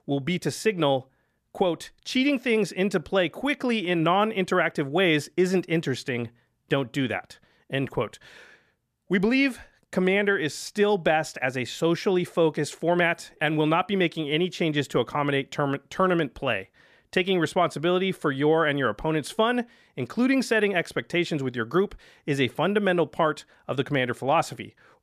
will be to signal Quote, cheating things into play quickly in non interactive ways isn't interesting. Don't do that. End quote. We believe Commander is still best as a socially focused format and will not be making any changes to accommodate term- tournament play. Taking responsibility for your and your opponent's fun, including setting expectations with your group, is a fundamental part of the commander philosophy.